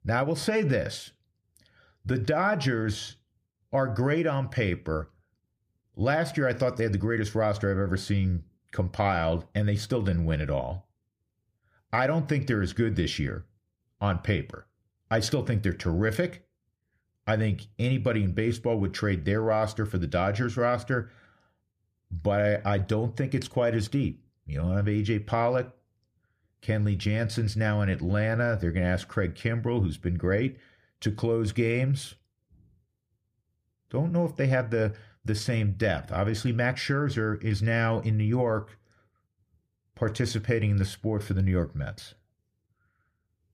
Now, I will say this. The Dodgers are great on paper. Last year, I thought they had the greatest roster I've ever seen compiled, and they still didn't win at all. I don't think they're as good this year on paper. I still think they're terrific. I think anybody in baseball would trade their roster for the Dodgers roster, but I, I don't think it's quite as deep. You don't have A.J. Pollock. Kenley Jansen's now in Atlanta. They're going to ask Craig Kimbrell, who's been great. To close games, don't know if they have the, the same depth. Obviously, Max Scherzer is now in New York participating in the sport for the New York Mets.